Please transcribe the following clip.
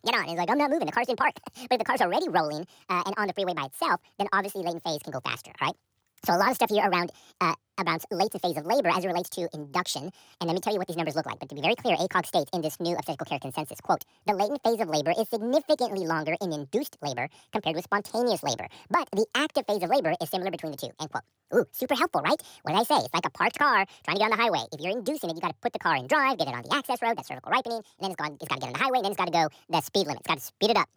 get on. And it's like, I'm not moving. The car's in park. but if the car's already rolling uh, and on the freeway by itself, then obviously latent phase can go faster, all right? So a lot of stuff here around... uh about latent phase of labor as it relates to induction. And let me tell you what these numbers look like. But to be very clear, ACOG states in this new obstetrical care consensus, quote, the latent phase of labor is significantly longer in induced labor compared with spontaneous labor. But the active phase of labor is similar between the two, end quote. Ooh, super helpful, right? What did I say? It's like a parked car trying to get on the highway. If you're inducing it, you gotta put the car in drive, get it on the access road, that cervical ripening, and then it's gone, it's gotta get on the highway, and then it's gotta go the speed limit. It's gotta speed it up.